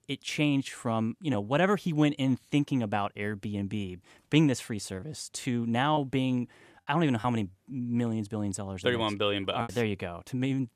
it changed from you know whatever he went in thinking about Airbnb being this free service to now being I don't even know how many millions billions of dollars thirty one billion bucks. All right, there you go. To, me,